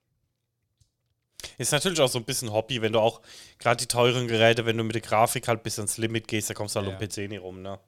ist natürlich auch so ein bisschen Hobby, wenn du auch gerade die teuren Geräte, wenn du mit der Grafik halt bis ans Limit gehst, da kommst du halt ja. um PC nicht rum. Ne?